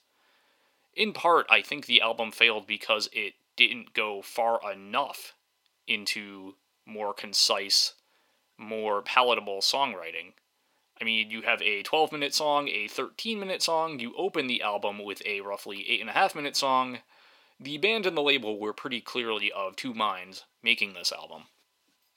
In part, I think the album failed because it didn't go far enough into more concise, more palatable songwriting. I mean, you have a 12 minute song, a 13 minute song, you open the album with a roughly 8.5 minute song. The band and the label were pretty clearly of two minds making this album.